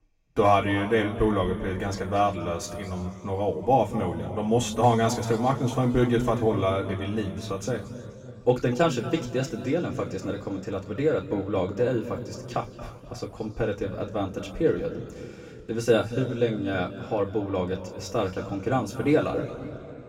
Då hade ju det bolaget blivit ganska värdelöst inom några år bara förmodligen. De måste ha en ganska stor marknadsföringsbudget för att hålla det vid liv så att säga. Och den kanske viktigaste delen faktiskt när det kommer till att värdera ett bolag, det är ju faktiskt CAP. Alltså competitive advantage period. Det vill säga hur länge har bolaget starka konkurrensfördelar?